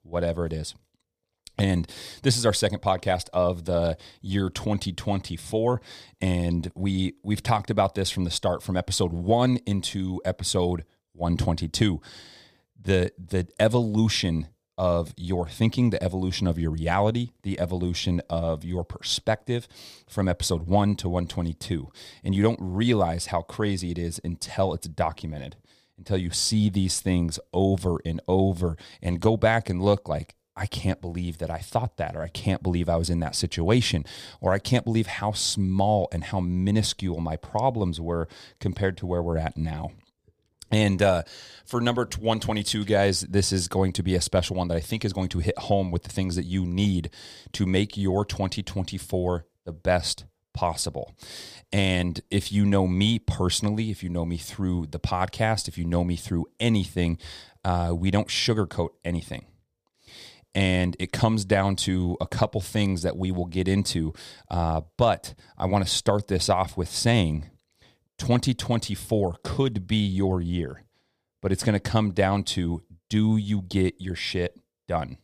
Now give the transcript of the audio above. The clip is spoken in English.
whatever it is. And this is our second podcast of the year 2024 and we we've talked about this from the start from episode 1 into episode 122. The the evolution of your thinking, the evolution of your reality, the evolution of your perspective from episode one to 122. And you don't realize how crazy it is until it's documented, until you see these things over and over and go back and look like, I can't believe that I thought that, or I can't believe I was in that situation, or I can't believe how small and how minuscule my problems were compared to where we're at now. And uh, for number 122, guys, this is going to be a special one that I think is going to hit home with the things that you need to make your 2024 the best possible. And if you know me personally, if you know me through the podcast, if you know me through anything, uh, we don't sugarcoat anything. And it comes down to a couple things that we will get into. Uh, but I want to start this off with saying, 2024 could be your year, but it's going to come down to do you get your shit done?